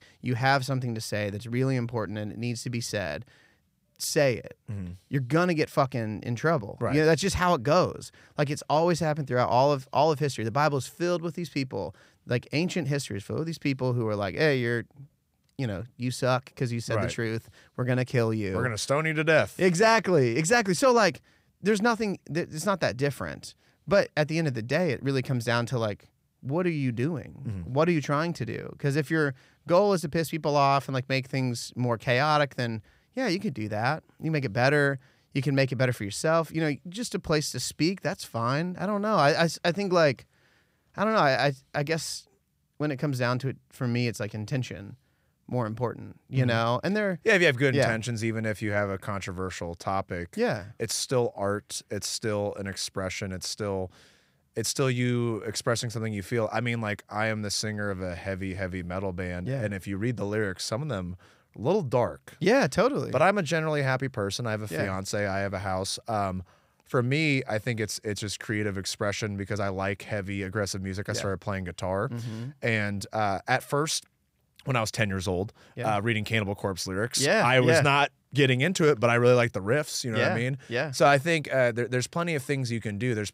you have something to say that's really important and it needs to be said, say it. Mm. You're going to get fucking in trouble. Right. You know, that's just how it goes. Like it's always happened throughout all of all of history. The Bible is filled with these people, like ancient histories full of these people who are like, "Hey, you're you know, you suck cuz you said right. the truth. We're going to kill you. We're going to stone you to death." Exactly. Exactly. So like there's nothing that, it's not that different. But at the end of the day, it really comes down to like what are you doing? Mm-hmm. What are you trying to do? Because if your goal is to piss people off and like make things more chaotic, then yeah, you could do that. You make it better. You can make it better for yourself. You know, just a place to speak—that's fine. I don't know. I, I, I think like, I don't know. I, I I guess when it comes down to it, for me, it's like intention more important. You mm-hmm. know, and there. Yeah, if you have good intentions, yeah. even if you have a controversial topic, yeah, it's still art. It's still an expression. It's still. It's still you expressing something you feel. I mean, like I am the singer of a heavy, heavy metal band. Yeah. And if you read the lyrics, some of them a little dark. Yeah, totally. But I'm a generally happy person. I have a yeah. fiance. I have a house. Um, for me, I think it's it's just creative expression because I like heavy, aggressive music. I yeah. started playing guitar mm-hmm. and uh at first when I was ten years old, yeah. uh, reading Cannibal Corpse lyrics, yeah, I was yeah. not Getting into it, but I really like the riffs. You know yeah, what I mean? Yeah. So I think uh, there, there's plenty of things you can do. There's